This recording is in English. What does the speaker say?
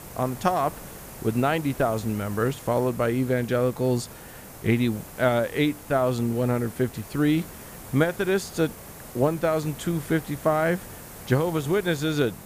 on the top with 90,000 members, followed by Evangelicals, 8,153, uh, 8, Methodists at 1,255, Jehovah's Witnesses at